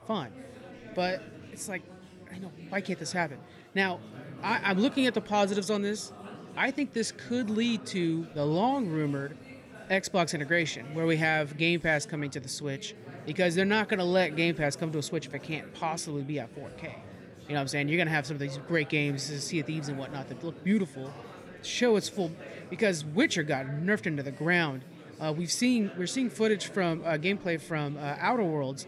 fun. But it's like, I know why can't this happen? Now I, I'm looking at the positives on this. I think this could lead to the long rumored. Xbox integration, where we have Game Pass coming to the Switch, because they're not going to let Game Pass come to a Switch if it can't possibly be at 4K. You know what I'm saying? You're going to have some of these great games, *Sea of Thieves* and whatnot, that look beautiful, show its full. Because *Witcher* got nerfed into the ground. uh We've seen we're seeing footage from uh, gameplay from uh, *Outer Worlds*